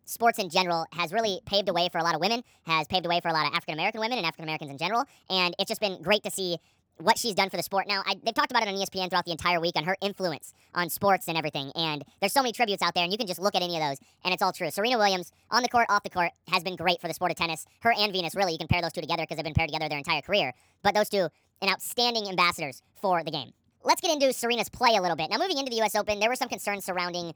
sports in general has really paved a way for a lot of women, has paved a way for a lot of African American women and African Americans in general, and it's just been great to see what she's done for the sport. now I, they've talked about it on ESPN throughout the entire week on her influence on sports and everything and there's so many tributes out there and you can just look at any of those and it's all true. Serena Williams on the court off the court, has been great for the sport of tennis. Her and Venus really, you can pair those two together because they've been paired together their entire career. but those two an outstanding ambassadors for the game. Let's get into Serena's play a little bit. Now, moving into the U.S. Open, there were some concerns surrounding